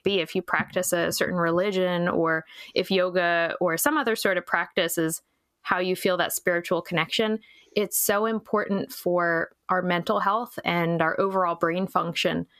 be if you practice a certain religion or if yoga or some other sort of practice is how you feel that spiritual connection. it's so important for our mental health and our overall brain function